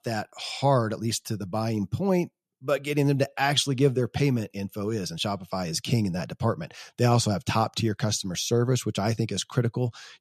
that hard at least to the buying point but getting them to actually give their payment info is and shopify is king in that department they also have top tier customer service which i think is critical